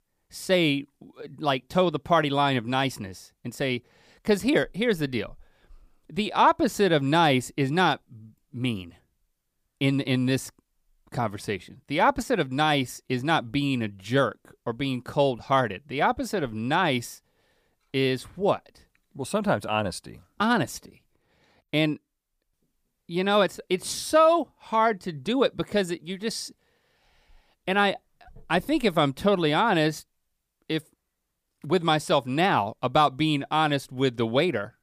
say, like, toe the party line of niceness and say because here here's the deal: the opposite of nice is not mean. In in this conversation, the opposite of nice is not being a jerk or being cold hearted. The opposite of nice is what? Well, sometimes honesty. Honesty, and. You know, it's it's so hard to do it because it, you just, and I, I think if I'm totally honest, if with myself now about being honest with the waiter,